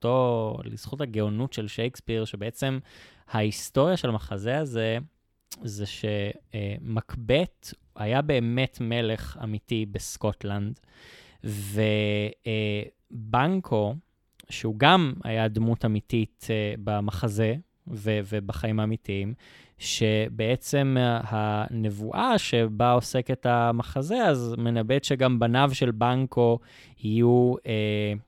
לזכות הגאונות של שייקספיר, שבעצם ההיסטוריה של המחזה הזה זה שמקבייט היה באמת מלך אמיתי בסקוטלנד. ובנקו, שהוא גם היה דמות אמיתית במחזה ובחיים האמיתיים, שבעצם הנבואה שבה עוסק את המחזה אז מנבט שגם בניו של בנקו יהיו,